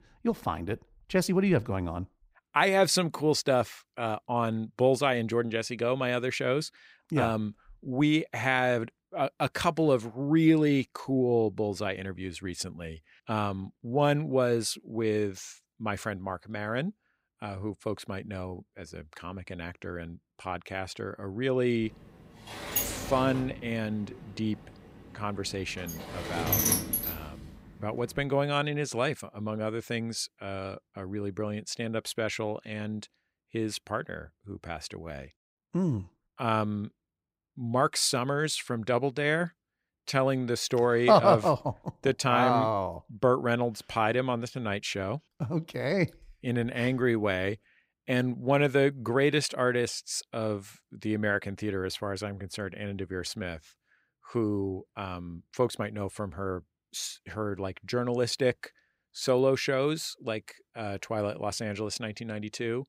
you'll find it jesse what do you have going on I have some cool stuff uh on Bullseye and Jordan Jesse Go, my other shows. Yeah. Um we have a, a couple of really cool Bullseye interviews recently. Um one was with my friend Mark Marin, uh who folks might know as a comic and actor and podcaster. A really fun and deep conversation about um about what's been going on in his life, among other things, uh, a really brilliant stand-up special and his partner who passed away, mm. um, Mark Summers from Double Dare, telling the story oh. of the time oh. Burt Reynolds pied him on the Tonight Show, okay, in an angry way, and one of the greatest artists of the American theater, as far as I'm concerned, Anna Deavere Smith, who um, folks might know from her. Her like journalistic solo shows, like uh, Twilight, Los Angeles, nineteen ninety